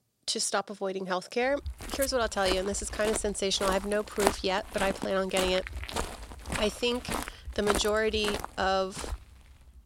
to stop avoiding health care. Here's what I'll tell you, and this is kind of sensational. I have no proof yet, but I plan on getting it. I think the majority of